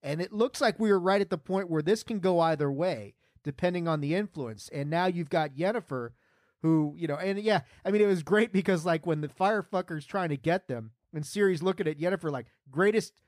and it looks like we are right at the point where this can go either way depending on the influence. And now you've got Yennefer who, you know, and yeah, I mean it was great because like when the fire fuckers trying to get them and Ciri's looking at Yennefer like greatest